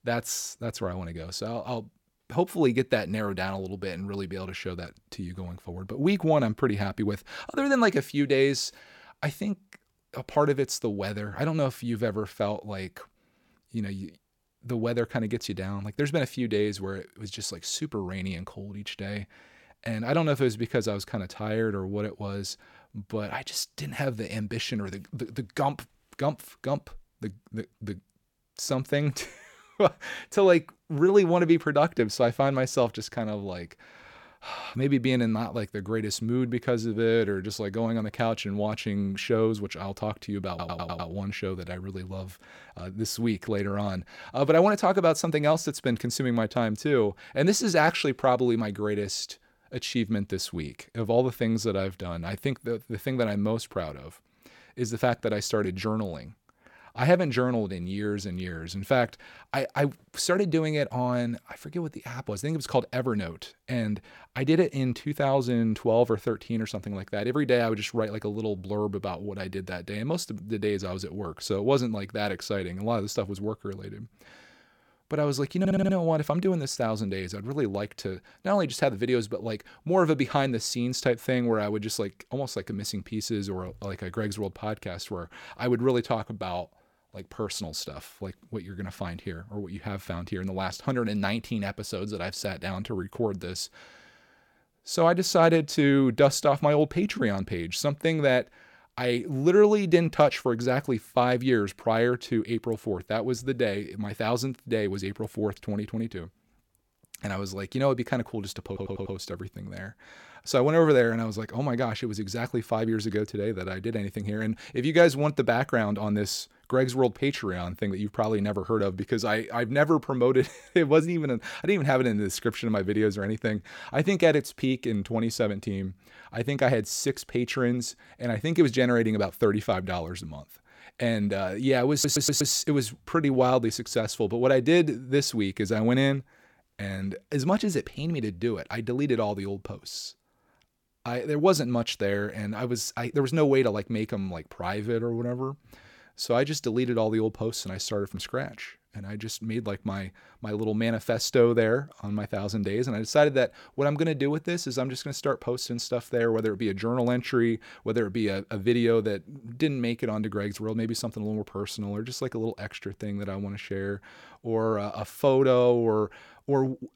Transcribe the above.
that's that's where i want to go so i'll hopefully get that narrowed down a little bit and really be able to show that to you going forward. But week 1 I'm pretty happy with. Other than like a few days, I think a part of it's the weather. I don't know if you've ever felt like you know, you, the weather kind of gets you down. Like there's been a few days where it was just like super rainy and cold each day. And I don't know if it was because I was kind of tired or what it was, but I just didn't have the ambition or the the, the gump gump gump the the the something to- to like really want to be productive, so I find myself just kind of like maybe being in not like the greatest mood because of it, or just like going on the couch and watching shows. Which I'll talk to you about one show that I really love uh, this week later on. Uh, but I want to talk about something else that's been consuming my time too, and this is actually probably my greatest achievement this week of all the things that I've done. I think the the thing that I'm most proud of is the fact that I started journaling. I haven't journaled in years and years. In fact, I, I started doing it on, I forget what the app was. I think it was called Evernote. And I did it in 2012 or 13 or something like that. Every day I would just write like a little blurb about what I did that day. And most of the days I was at work. So it wasn't like that exciting. A lot of the stuff was work related. But I was like, you know what? If I'm doing this thousand days, I'd really like to not only just have the videos, but like more of a behind the scenes type thing where I would just like almost like a missing pieces or like a Greg's World podcast where I would really talk about. Like personal stuff, like what you're going to find here or what you have found here in the last 119 episodes that I've sat down to record this. So I decided to dust off my old Patreon page, something that I literally didn't touch for exactly five years prior to April 4th. That was the day, my thousandth day was April 4th, 2022. And I was like, you know, it'd be kind of cool just to post everything there. So I went over there and I was like, oh my gosh, it was exactly five years ago today that I did anything here. And if you guys want the background on this, Greg's World Patreon thing that you've probably never heard of because I have never promoted it wasn't even a, I didn't even have it in the description of my videos or anything I think at its peak in 2017 I think I had six patrons and I think it was generating about thirty five dollars a month and uh, yeah it was it was pretty wildly successful but what I did this week is I went in and as much as it pained me to do it I deleted all the old posts I there wasn't much there and I was I there was no way to like make them like private or whatever so i just deleted all the old posts and i started from scratch and i just made like my my little manifesto there on my thousand days and i decided that what i'm going to do with this is i'm just going to start posting stuff there whether it be a journal entry whether it be a, a video that didn't make it onto greg's world maybe something a little more personal or just like a little extra thing that i want to share or a, a photo or or